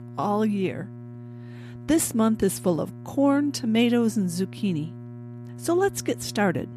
all year. This month is full of corn, tomatoes, and zucchini. So let's get started.